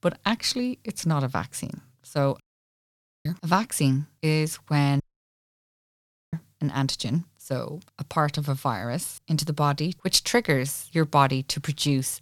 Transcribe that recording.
but actually, it's not a vaccine. So, earlier, a vaccine is when an antigen. So, a part of a virus into the body, which triggers your body to produce